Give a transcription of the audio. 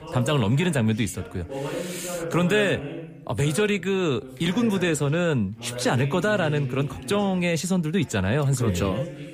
담장을 넘기는 장면도 있었고요. 그런데 메이저리그 일군 부대에서는 쉽지 않을 거다라는 그런 걱정의 시선들도 있잖아요. 한수 그렇죠.